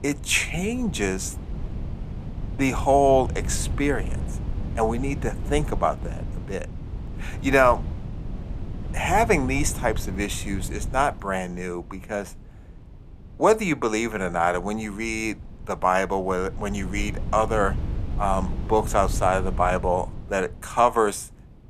it changes the whole experience, and we need to think about that a bit. You know, having these types of issues is not brand new, because whether you believe it or not, or when you read the Bible, when you read other, um, books outside of the Bible that it covers